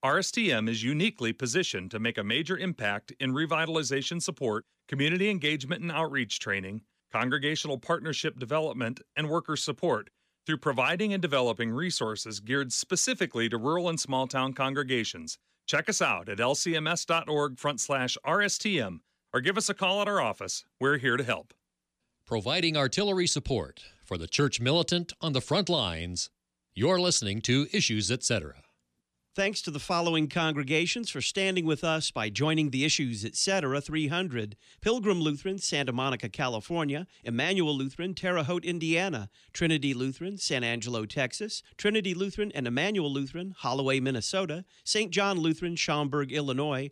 rstm is uniquely positioned to make a major impact in revitalization support community engagement and outreach training congregational partnership development and worker support through providing and developing resources geared specifically to rural and small town congregations check us out at lcms.org front slash rstm or give us a call at our office we're here to help providing artillery support for the church militant on the front lines you're listening to Issues, Etc thanks to the following congregations for standing with us by joining the issues, etc., 300, pilgrim lutheran, santa monica, california; emmanuel lutheran, terre haute, indiana; trinity lutheran, san angelo, texas; trinity lutheran and emmanuel lutheran, holloway, minnesota; st. john lutheran, schaumburg, illinois;